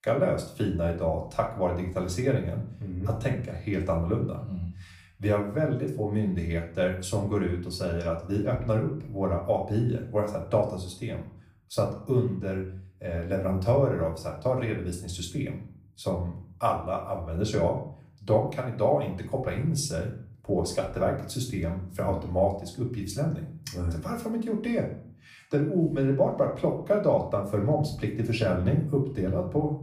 fina idag, tack vare digitaliseringen, mm. att tänka helt annorlunda. Mm. Vi har väldigt få myndigheter som går ut och säger att vi öppnar upp våra API, våra så här datasystem, så att under Eh, leverantörer av så här, tar redovisningssystem som alla använder sig av, de kan idag inte koppla in sig på Skatteverkets system för automatisk uppgiftslämning. Mm. Varför har de inte gjort det? Där du omedelbart bara plockar datan för momspliktig försäljning uppdelad på